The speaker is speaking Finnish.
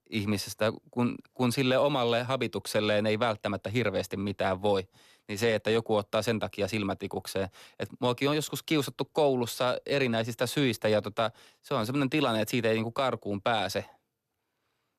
ihmisestä, kun, kun sille omalle habitukselle, ei välttämättä hirveästi mitään voi, niin se, että joku ottaa sen takia silmätikukseen. Et on joskus kiusattu koulussa erinäisistä syistä ja tota, se on sellainen tilanne, että siitä ei niinku karkuun pääse.